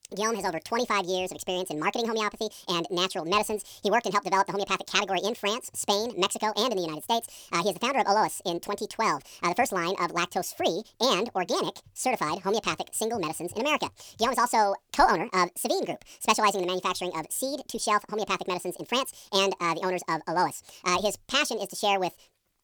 Guillaume has over 25 years of experience in marketing homeopathy and natural medicines. He worked and helped develop the homeopathic category in France, Spain, Mexico, and in the United States. Uh, he is the founder of Olois in 2012, uh, the first line of lactose free and organic certified homeopathic single medicines in America. Guillaume is also Co owner of Savine Group, specializing in the manufacturing of seed to shelf homeopathic medicines in France, and uh, the owners of Alois. Uh, his passion is to share with